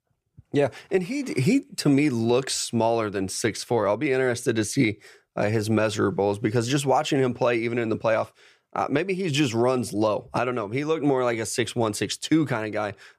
Yeah, and he, he to me, looks smaller than 6'4". I'll be interested to see uh, his measurables because just watching him play, even in the playoff, uh, maybe he just runs low. I don't know. He looked more like a 6'1", 6'2", kind of guy.